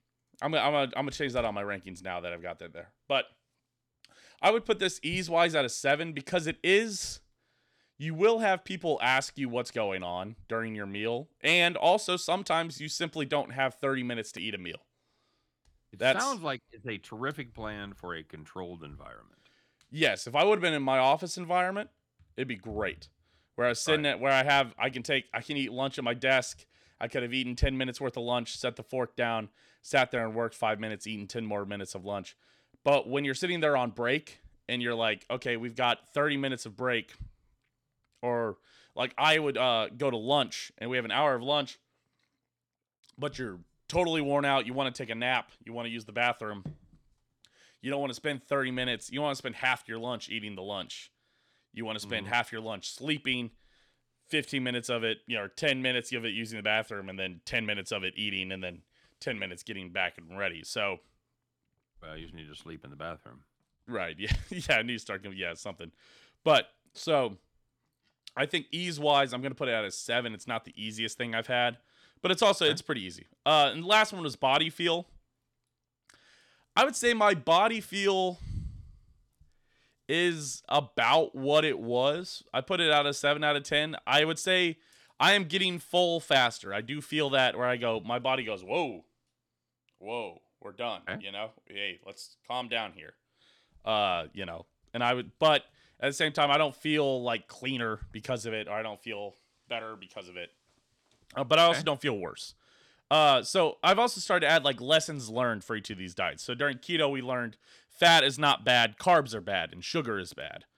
i right. I'm a, I'm going to change that on my rankings now that I've got that there. But I would put this ease-wise at a seven because it is. You will have people ask you what's going on during your meal, and also sometimes you simply don't have thirty minutes to eat a meal. It That's, sounds like it's a terrific plan for a controlled environment. Yes, if I would have been in my office environment, it'd be great. Whereas sitting right. at where I have, I can take, I can eat lunch at my desk. I could have eaten ten minutes worth of lunch, set the fork down, sat there and worked five minutes, eaten ten more minutes of lunch. But when you're sitting there on break and you're like, okay, we've got 30 minutes of break, or like I would uh, go to lunch and we have an hour of lunch, but you're totally worn out. You want to take a nap. You want to use the bathroom. You don't want to spend 30 minutes. You want to spend half your lunch eating the lunch. You want to spend mm-hmm. half your lunch sleeping. 15 minutes of it, you know, or 10 minutes of it using the bathroom, and then 10 minutes of it eating, and then 10 minutes getting back and ready. So. But i usually need to sleep in the bathroom right yeah yeah i need to start yeah something but so i think ease-wise i'm gonna put it out a seven it's not the easiest thing i've had but it's also okay. it's pretty easy uh and the last one was body feel i would say my body feel is about what it was i put it out of seven out of ten i would say i am getting full faster i do feel that where i go my body goes whoa whoa we're done, okay. you know? Hey, let's calm down here. Uh, you know? And I would, but at the same time, I don't feel like cleaner because of it, or I don't feel better because of it. Uh, but I also okay. don't feel worse. Uh, so I've also started to add like lessons learned for each of these diets. So during keto, we learned fat is not bad, carbs are bad, and sugar is bad.